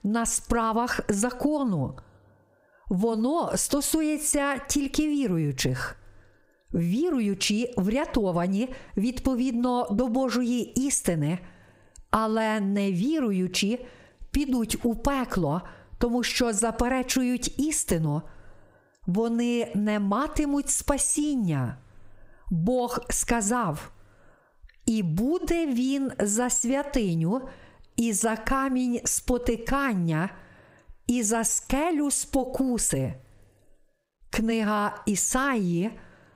на справах закону. Воно стосується тільки віруючих. Віруючі врятовані відповідно до Божої істини, але, не віруючі підуть у пекло, тому що заперечують істину вони не матимуть спасіння. Бог сказав І буде він за святиню, і за камінь спотикання, і за скелю спокуси, книга Ісаї.